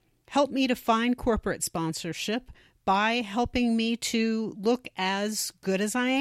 help me to find corporate sponsorship. By helping me to look as good as I